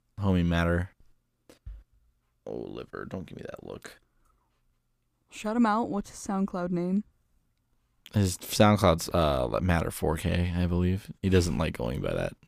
Homie Matter, oh liver, don't give me that look. Shut him out. What's his SoundCloud name? His SoundCloud's uh Matter4K, I believe. He doesn't like going by that